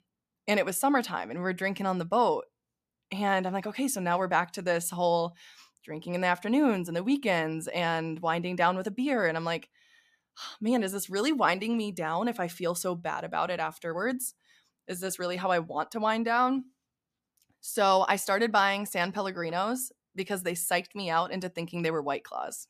and it was summertime and we we're drinking on the boat and I'm like okay so now we're back to this whole Drinking in the afternoons and the weekends, and winding down with a beer. And I'm like, man, is this really winding me down if I feel so bad about it afterwards? Is this really how I want to wind down? So I started buying San Pellegrinos because they psyched me out into thinking they were white claws.